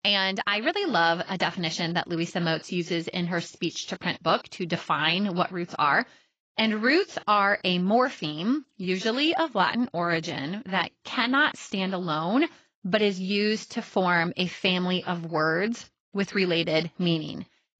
and i really love a definition that louisa motz uses in her speech to print book to define what roots are and roots are a morpheme usually of latin origin that cannot stand alone but is used to form a family of words with related meaning